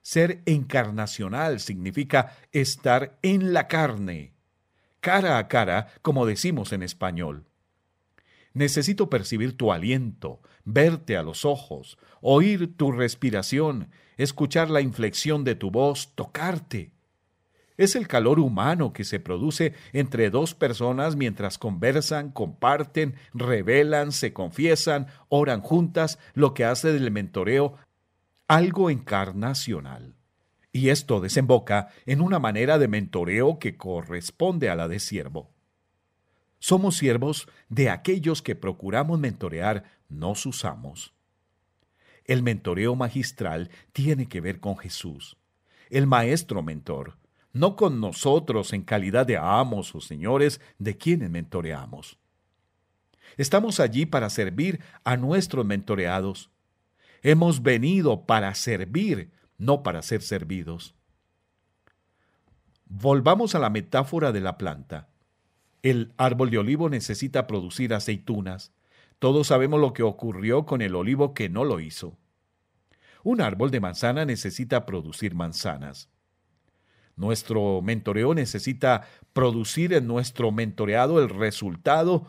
Ser encarnacional significa estar en la carne, cara a cara, como decimos en español. Necesito percibir tu aliento, verte a los ojos, oír tu respiración, escuchar la inflexión de tu voz, tocarte. Es el calor humano que se produce entre dos personas mientras conversan, comparten, revelan, se confiesan, oran juntas, lo que hace del mentoreo algo encarnacional. Y esto desemboca en una manera de mentoreo que corresponde a la de siervo. Somos siervos de aquellos que procuramos mentorear, nos usamos. El mentoreo magistral tiene que ver con Jesús, el maestro mentor no con nosotros en calidad de amos o señores de quienes mentoreamos. Estamos allí para servir a nuestros mentoreados. Hemos venido para servir, no para ser servidos. Volvamos a la metáfora de la planta. El árbol de olivo necesita producir aceitunas. Todos sabemos lo que ocurrió con el olivo que no lo hizo. Un árbol de manzana necesita producir manzanas. Nuestro mentoreo necesita producir en nuestro mentoreado el resultado